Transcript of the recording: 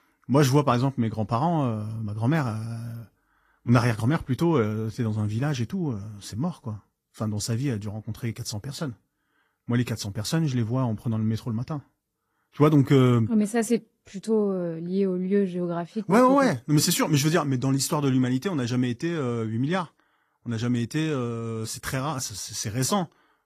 moi, je vois, par exemple, mes grands-parents, euh, ma grand-mère, euh, mon arrière-grand-mère, plutôt, euh, c'est dans un village et tout, euh, c'est mort, quoi. Enfin, dans sa vie, elle a dû rencontrer 400 personnes. Moi, les 400 personnes, je les vois en prenant le métro le matin. Tu vois, donc... Non euh... ouais, mais ça, c'est... Plutôt euh, lié au lieux géographique. Oui, oui, ouais, ouais. ou... Mais c'est sûr. Mais je veux dire, mais dans l'histoire de l'humanité, on n'a jamais été euh, 8 milliards. On n'a jamais été. Euh, c'est très rare. Ça, c'est, c'est récent.